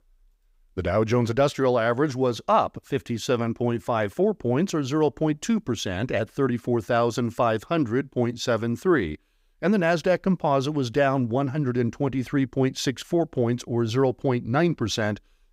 The Dow Jones Industrial Average was up 57.54 points or 0.2% at 34500.73, and the Nasdaq Composite was down 123.64 points or